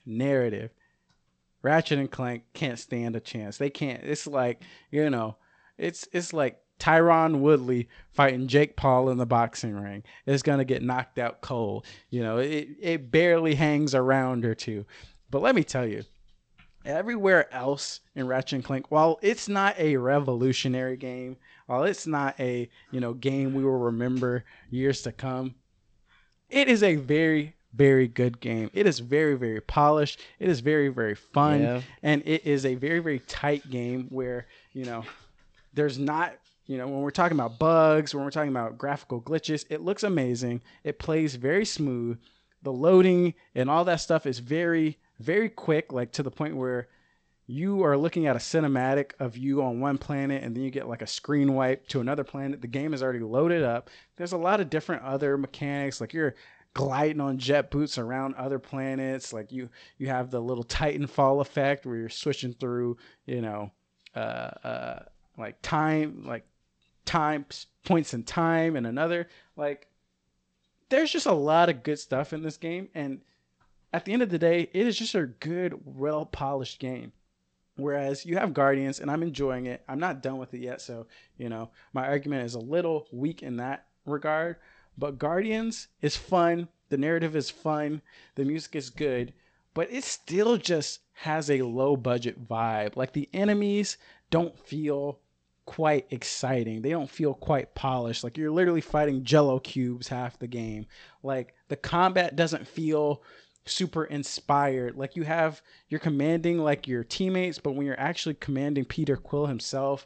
narrative, Ratchet and Clank can't stand a chance. They can't. It's like you know, it's it's like. Tyron Woodley fighting Jake Paul in the boxing ring is gonna get knocked out cold. You know, it, it barely hangs around or two. But let me tell you, everywhere else in Ratchet and Clank, while it's not a revolutionary game, while it's not a you know game we will remember years to come, it is a very very good game. It is very very polished. It is very very fun, yeah. and it is a very very tight game where you know there's not. You know, when we're talking about bugs, when we're talking about graphical glitches, it looks amazing. It plays very smooth. The loading and all that stuff is very, very quick. Like to the point where you are looking at a cinematic of you on one planet, and then you get like a screen wipe to another planet. The game is already loaded up. There's a lot of different other mechanics. Like you're gliding on jet boots around other planets. Like you, you have the little Titanfall effect where you're switching through. You know, uh, uh, like time, like Times points in time, and another like there's just a lot of good stuff in this game, and at the end of the day, it is just a good, well polished game. Whereas you have Guardians, and I'm enjoying it, I'm not done with it yet, so you know, my argument is a little weak in that regard. But Guardians is fun, the narrative is fun, the music is good, but it still just has a low budget vibe, like the enemies don't feel quite exciting. They don't feel quite polished. Like you're literally fighting jello cubes half the game. Like the combat doesn't feel super inspired. Like you have you're commanding like your teammates, but when you're actually commanding Peter Quill himself,